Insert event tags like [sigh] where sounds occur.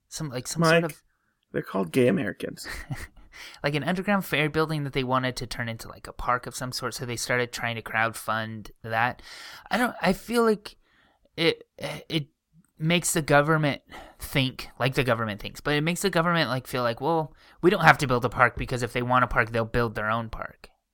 Some like some Mike, sort of they're called gay Americans. [laughs] like an underground fair building that they wanted to turn into like a park of some sort. So they started trying to crowdfund that. I don't. I feel like it. It makes the government think like the government thinks, but it makes the government like feel like well, we don't have to build a park because if they want a park, they'll build their own park.